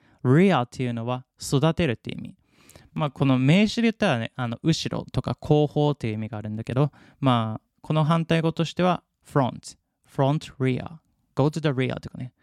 r e a l というのは育てるという意味。まあ、この名詞で言ったらねあの後ろとか後方という意味があるんだけど、まあ、この反対語としては front。Front, rear. Go to the rear とかね